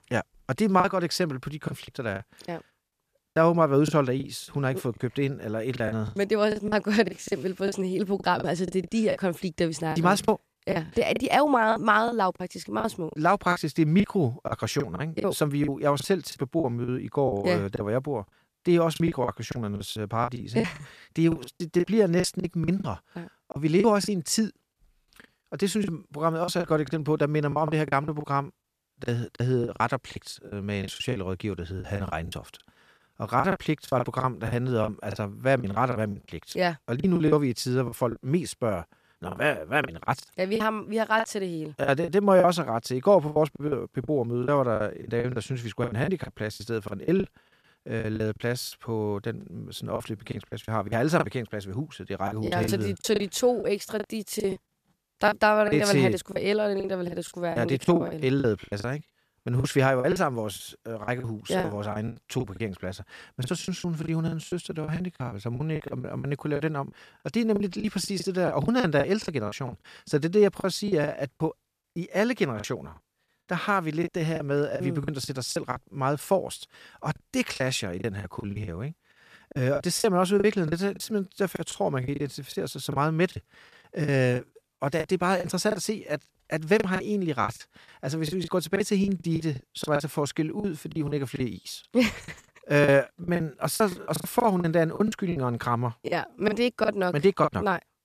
Ja, og det er et meget godt eksempel på de konflikter, der er. Ja. Der har hun været udsolgt af is, hun har ikke fået købt ind eller et eller andet. Men det var også et meget godt eksempel på sådan hele programmet, altså det er de her konflikter, vi snakker om. De er meget små. Med. Ja, det er, de er jo meget, meget lavpraktiske, meget små. Lavpraktisk det er mikroaggressioner, ikke? Jo. som vi jo... Jeg var selv til beboermøde i går, ja. der hvor jeg bor. Det er jo også mikroaggressionernes paradis. Ikke? Ja. Det, er jo, det, det bliver næsten ikke mindre. Ja. Og vi lever også i en tid, og det synes jeg, programmet også er et godt eksempel på, der minder mig om det her gamle program, der, der hedder Ret Pligt, med en socialrådgiver, der hedder Hanne Reintoft. Og Ret var et program, der handlede om, altså, hvad er min ret og hvad er min pligt? Ja. Og lige nu lever vi i tider, hvor folk mest spørger, Nå, hvad, hvad er min ret? Ja, vi har, vi har ret til det hele. Ja, det, det må jeg også have ret til. I går på vores beboermøde, der var der en dag, der syntes, vi skulle have en handicapplads i stedet for en el Øh, lavet plads på den sådan offentlige parkeringsplads, vi har. Vi har alle sammen parkeringsplads ved huset, det er hus ja, så, de, så de to ekstra, de til... Der, der var den det en, der til... have, det el, den en, der ville have, at det skulle være eller og den ene, der ville have, at det skulle være Ja, det er to elledede pladser, ikke? Men husk, vi har jo alle sammen vores rækkehus ja. og vores egne to parkeringspladser. Men så synes hun, fordi hun havde en søster, der var handicappet, som hun ikke, og, man ikke kunne lave den om. Og det er nemlig lige præcis det der. Og hun er endda ældre generation. Så det er det, jeg prøver at sige, er, at på, i alle generationer, der har vi lidt det her med, at mm. vi begynder at sætte os selv ret meget forst. Og det clasher i den her kulde ikke? Øh, og det ser man også ud i Det er simpelthen derfor, jeg tror, man kan identificere sig så meget med det. Øh, og det er bare interessant at se, at, at hvem har egentlig ret? Altså, hvis vi går tilbage til hende, Ditte, som altså får skilt ud, fordi hun ikke har flere is. øh, men, og, så, og så får hun endda en undskyldning og en krammer. Ja, yeah, men det er ikke godt nok. Men det er ikke godt nok. Nej.